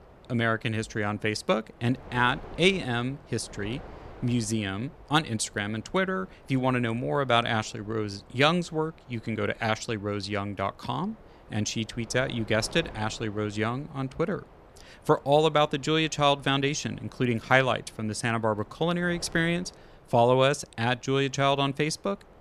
American History on Facebook and at AM History museum on instagram and twitter if you want to know more about ashley rose young's work you can go to ashleyroseyoung.com and she tweets at you guessed it ashley rose young on twitter for all about the julia child foundation including highlights from the santa barbara culinary experience follow us at julia child on facebook